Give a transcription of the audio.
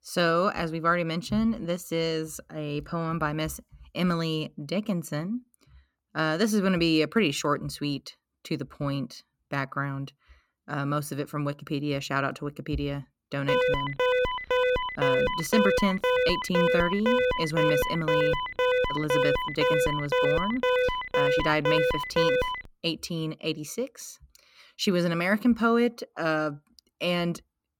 So, as we've already mentioned, this is a poem by Miss Emily Dickinson. Uh, this is going to be a pretty short and sweet. To the point, background. Uh, most of it from Wikipedia. Shout out to Wikipedia. Donate to them. Uh, December 10th, 1830 is when Miss Emily Elizabeth Dickinson was born. Uh, she died May 15th, 1886. She was an American poet uh, and